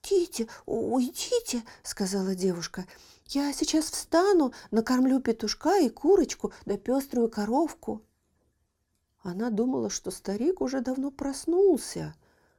уйдите!» – сказала девушка. «Я сейчас встану, накормлю петушка и курочку, да пеструю коровку». Она думала, что старик уже давно проснулся,